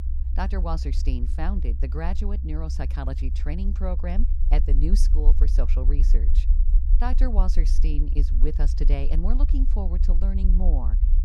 Dr. Wasserstein founded the Graduate Neuropsychology Training Program at the New School for Social Research. Dr. Wasserstein is with us today, and we're looking forward to learning more